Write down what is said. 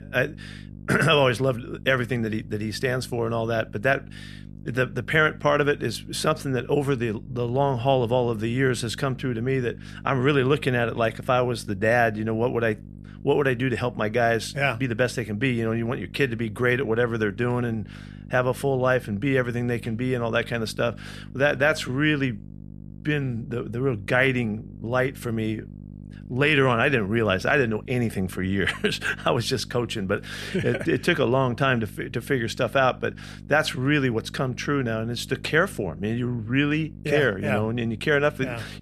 I, I've always loved everything that he, that he stands for and all that, but that, the the parent part of it is something that over the the long haul of all of the years has come through to me that I'm really looking at it like if I was the dad you know what would I what would I do to help my guys yeah. be the best they can be you know you want your kid to be great at whatever they're doing and have a full life and be everything they can be and all that kind of stuff that that's really been the, the real guiding light for me later on, I didn't realize, I didn't know anything for years. I was just coaching, but it, it took a long time to, f- to figure stuff out. But that's really what's come true now. And it's to care for them. And you really care, yeah, you yeah. know, and, and you care enough yeah.